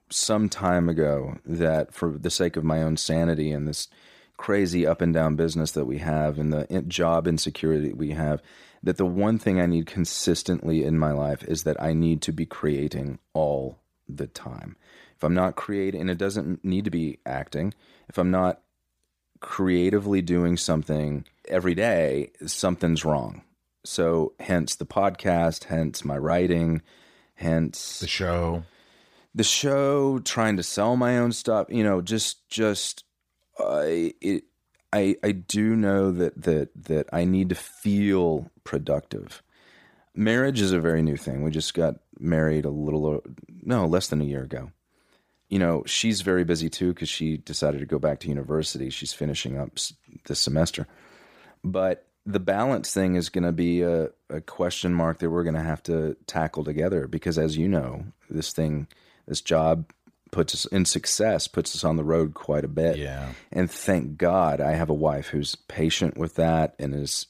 some time ago that for the sake of my own sanity and this crazy up and down business that we have, and the job insecurity that we have, that the one thing I need consistently in my life is that I need to be creating all the time. If I'm not creating, and it doesn't need to be acting. If I'm not Creatively doing something every day, something's wrong. So, hence the podcast, hence my writing, hence the show. The show, trying to sell my own stuff, you know, just, just, I, uh, it, I, I do know that, that, that I need to feel productive. Marriage is a very new thing. We just got married a little, no, less than a year ago you know she's very busy too because she decided to go back to university she's finishing up s- this semester but the balance thing is going to be a, a question mark that we're going to have to tackle together because as you know this thing this job puts us in success puts us on the road quite a bit yeah and thank god i have a wife who's patient with that and is